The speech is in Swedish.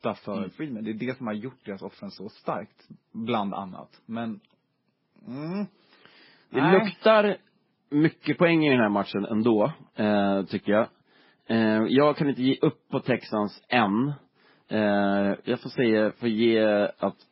för mm. Freeman. Det är det som har gjort deras offensiv så starkt. Bland annat. Men... Mm. Det Nej. luktar mycket poäng i den här matchen ändå, eh, tycker jag. Eh, jag kan inte ge upp på Texans än. Eh, jag får, säga, får ge att